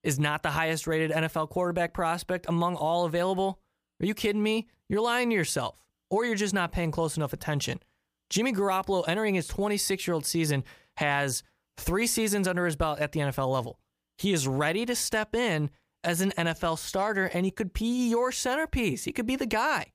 is not the highest rated NFL quarterback prospect among all available. Are you kidding me? You're lying to yourself or you're just not paying close enough attention. Jimmy Garoppolo entering his 26-year-old season has 3 seasons under his belt at the NFL level. He is ready to step in as an NFL starter and he could be your centerpiece. He could be the guy.